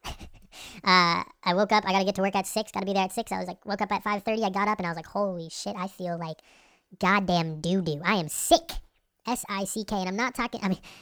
i woke up i got to get to work at 6 got to be there at 6 i was like woke up at 5.30 i got up and i was like holy shit i feel like goddamn doo-doo. i am sick s-i-c-k and i'm not talking i